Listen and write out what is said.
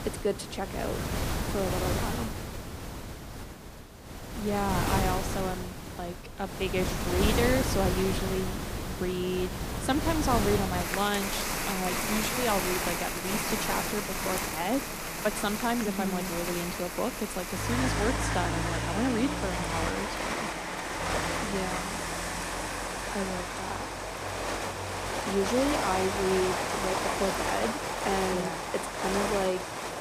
it's good to check out for a little while. Yeah, I also am like a biggish reader. So I usually read. Sometimes I'll read on my lunch. Uh, usually I'll read like at least a chapter before bed. But sometimes mm-hmm. if I'm like really into a book, it's like as soon as work's done, I'm like, I want to read for an hour or two. Yeah. I love that. Usually I read right before bed. And yeah. it's kind of like